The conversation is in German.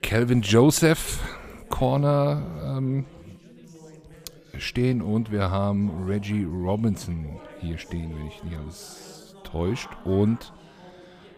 Calvin Joseph Corner ähm, stehen und wir haben Reggie Robinson hier stehen, wenn ich nicht alles täuscht. Und...